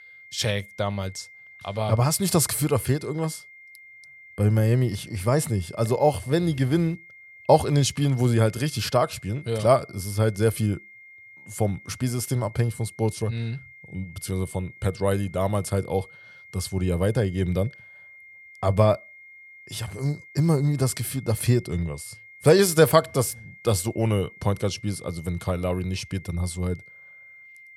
Shaq damals. Aber, Aber hast du nicht das Gefühl, da fehlt irgendwas? Bei Miami, ich, ich weiß nicht. Also, auch wenn die gewinnen, auch in den Spielen, wo sie halt richtig stark spielen, ja. klar, es ist halt sehr viel vom Spielsystem abhängig, von und Sports- mhm. beziehungsweise von Pat Riley damals halt auch, das wurde ja weitergegeben dann. Aber. Ich habe immer irgendwie das Gefühl, da fehlt irgendwas. Vielleicht ist es der Fakt, dass, dass du ohne Point Guard spielst. Also wenn Kyle Lowry nicht spielt, dann hast du halt